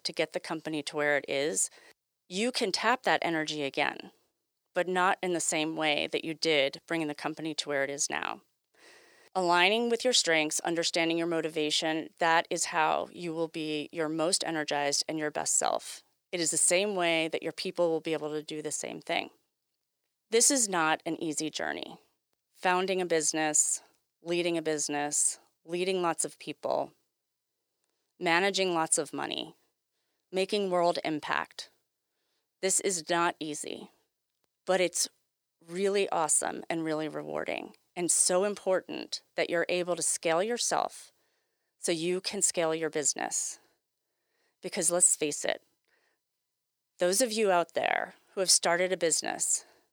to get the company to where it is, you can tap that energy again. But not in the same way that you did bringing the company to where it is now. Aligning with your strengths, understanding your motivation, that is how you will be your most energized and your best self. It is the same way that your people will be able to do the same thing. This is not an easy journey. Founding a business, leading a business, leading lots of people, managing lots of money, making world impact. This is not easy. But it's really awesome and really rewarding, and so important that you're able to scale yourself so you can scale your business. Because let's face it, those of you out there who have started a business